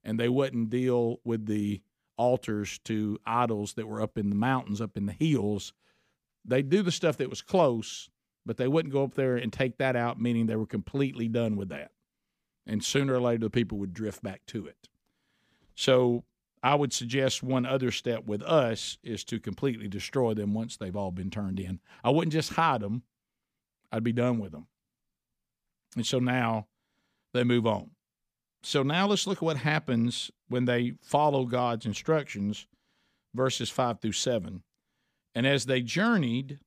and they wouldn't deal with the altars to idols that were up in the mountains, up in the hills. They'd do the stuff that was close, but they wouldn't go up there and take that out, meaning they were completely done with that. And sooner or later, the people would drift back to it. So. I would suggest one other step with us is to completely destroy them once they've all been turned in. I wouldn't just hide them, I'd be done with them. And so now they move on. So now let's look at what happens when they follow God's instructions, verses 5 through 7. And as they journeyed,